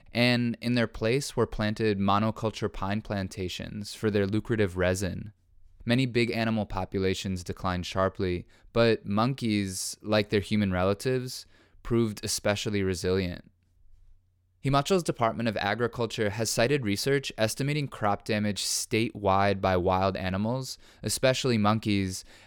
And in their place were planted monoculture pine plantations for their lucrative resin. Many big animal populations declined sharply, but monkeys, like their human relatives, proved especially resilient. Himachal's Department of Agriculture has cited research estimating crop damage statewide by wild animals, especially monkeys,